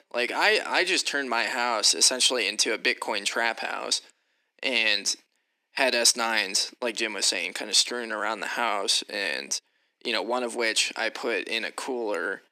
Like, I, I just turned my house essentially into a Bitcoin trap house. And, had s9s like jim was saying kind of strewn around the house and you know one of which i put in a cooler